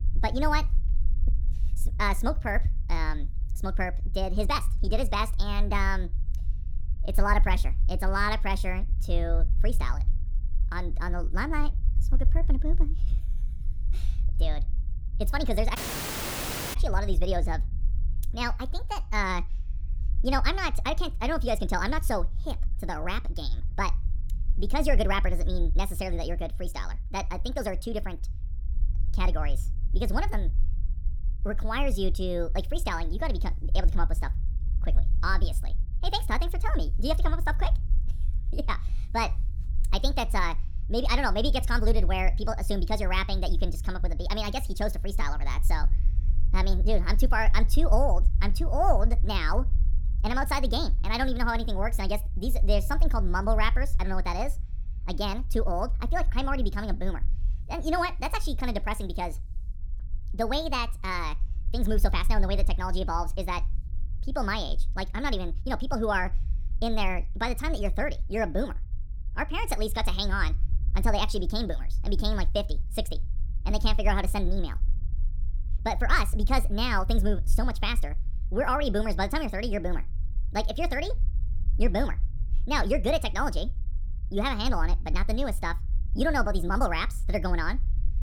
but you know what? uh smoke perp, um, smoke perp did his best. He did his best, and um it's a lot of pressure. It's a lot of pressure to freestyle it. On on the limelight, smoke a perp and a boobie... dude it's funny cuz there's actually a lot of these videos of now i think that uh you know i'm not i can't i don't know if you guys can tell i'm not so hip to the rap game but because you're a good rapper doesn't mean necessarily that you're a good freestyler that i think those are two different categories because one of them requires you to like freestyling you got to be co- able to come up with stuff quickly. Obviously. Hey, thanks Todd. Thanks for telling me. Do you have to come up with stuff quick? yeah. But I think that uh maybe I don't know, maybe it gets convoluted where people assume because you're rapping that you can just come up with a beat. I mean, I guess he chose to freestyle over that. So I mean, dude, I'm too far I'm too old. I'm too old now. And I'm outside the game, and I don't even know how anything works. And I guess these there's something called mumble rappers. I don't know what that is. Again, too old. I feel like I'm already becoming a boomer. And you know what? That's actually kind of depressing because the way that uh, things move so fast now, and the way that technology evolves, is that people my age, like I'm not even, you know, people who are in there by the time that you're 30, you're a boomer. Our parents at least got to hang on until they actually became boomers and became like 50, 60, and they can't figure out how to send an email. But for us, because now things move so much faster, we're already boomers. By the time you're 30, you're boomer. Like if you're 30, you're boomer. Now you're good at technology, you have a handle on it, but not the newest stuff. You don't know about these mumble raps that are going on